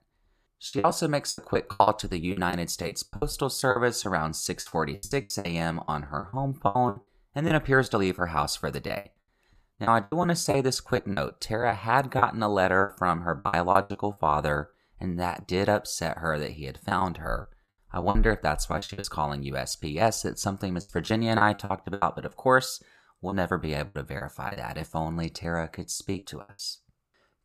she also makes a quick call to the united states postal service around 646am on her home phone and then appears to leave her house for the day now i do want to say this quick note tara had gotten a letter from her biological father and that did upset her that he had found her i wonder if that's why she was calling usps it's something miss virginia and i talked about but of course we'll never be able to verify that if only tara could speak to us